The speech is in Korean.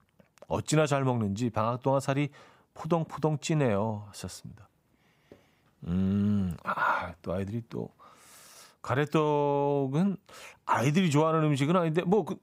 어찌나 잘 먹는지 방앗 동안 살이 포동포동 찌네요 하셨습니다 음, 아또 아이들이 또 가래떡은 아이들이 좋아하는 음식은 아닌데, 뭐, 그,